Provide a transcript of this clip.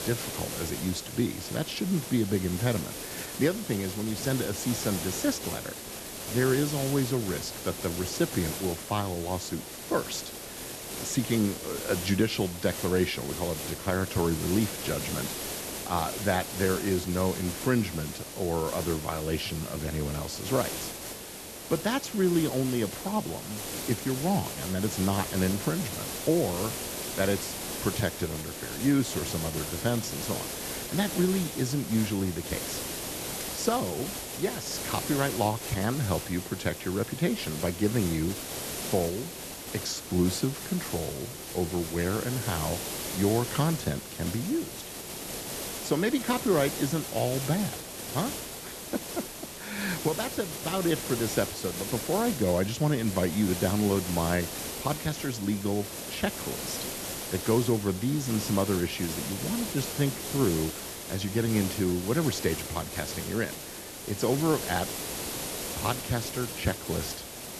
difficult as it used to be so that shouldn't be a big impediment and the other thing is when you send a cease and desist letter there is always a risk that the recipient will file a lawsuit first seeking a judicial declaration we call it declaratory relief judgment uh, that there is no infringement or other violation of anyone else's rights but that's really only a problem if you're wrong and that it's not an infringement, or that it's protected under fair use or some other defense, and so on. And that really isn't usually the case. So, yes, copyright law can help you protect your reputation by giving you full, exclusive control over where and how your content can be used. So, maybe copyright isn't all bad, huh? Well, that's about it for this episode. But before I go, I just want to invite you to download my podcaster's legal checklist that goes over these and some other issues that you want to just think through as you're getting into whatever stage of podcasting you're in. It's over at